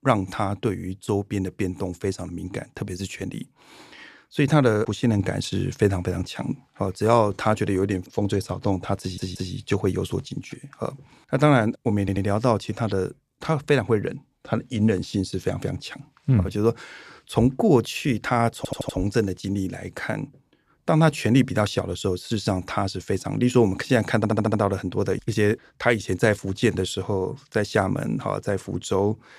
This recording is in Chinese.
让他对于周边的变动非常的敏感，特别是权力，所以他的不信任感是非常非常强。好，只要他觉得有点风吹草动，他自己就会有所警觉。好，那当然，我们也聊到其他的，他非常会忍，他的隐忍性是非常非常强。嗯，就是说，从过去他从政的经历来看。当他权力比较小的时候，事实上他是非常，例如说我们现在看到了很多的一些，他以前在福建的时候，在厦门哈，在福州